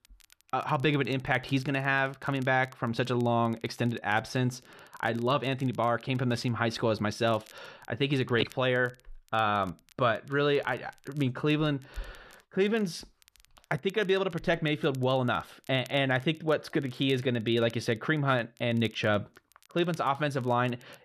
how big of an impact he's going to have coming back from such a long extended absence. I love Anthony Barr. Came from the same high school as myself. I think he's a great player. Um, but really, I, I mean Cleveland. Cleveland's, I think I'd be able to protect Mayfield well enough. And, and I think what's going to key is going to be, like you said, Cream Hunt and Nick Chubb. Cleveland's offensive line